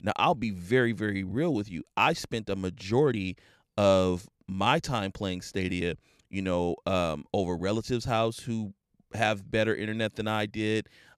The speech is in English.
now, I'll be very, very real with you. I spent a majority of my time playing stadia you know um over relatives' house who have better internet than I did.